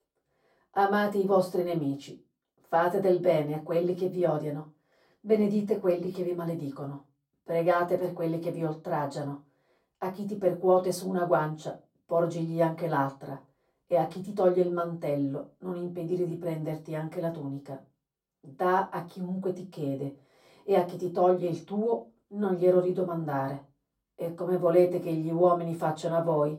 amate i vostri nemici, fate del bene a quelli che vi odiano. Benedite quelli che vi maledicono. Pregate per quelli che vi oltraggiano. A chi ti percuote su una guancia, porgigli anche l'altra, e a chi ti toglie il mantello non impedire di prenderti anche la tunica. Da a chiunque ti chiede, e a chi ti toglie il tuo non glielo ridomandare. E come volete che gli uomini facciano a voi,